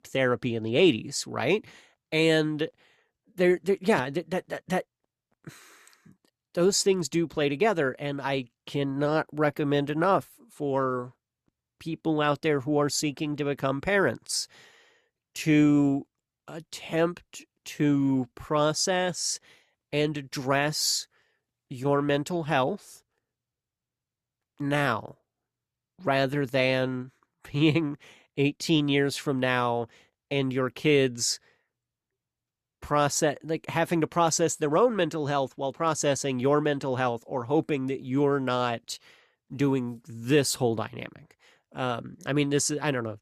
therapy in the '80s," right? And there, yeah, that that that. that those things do play together, and I cannot recommend enough for people out there who are seeking to become parents to attempt to process and address your mental health now rather than being 18 years from now and your kids process like having to process their own mental health while processing your mental health or hoping that you're not doing this whole dynamic um i mean this is i don't know